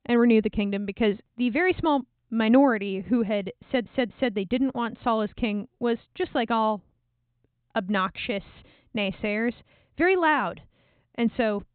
and renew the kingdom because the very small Minority who had said they didn't want Saul as king was just like all obnoxious naysayers, very loud. And so